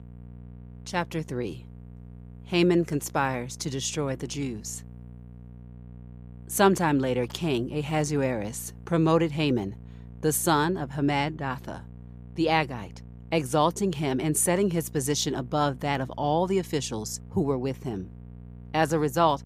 chapter three haman conspires to destroy the jews sometime later king ahasuerus promoted haman the son of Datha, the agite. Exalting him and setting his position above that of all the officials who were with him. As a result,